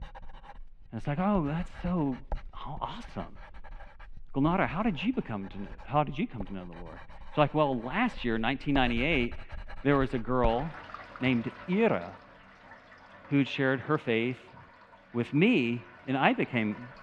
and it's like, oh, that's so awesome. gulnara, how, how did you come to know the lord? she's like, well, last year, 1998, there was a girl, Named Ira, who had shared her faith with me, and I became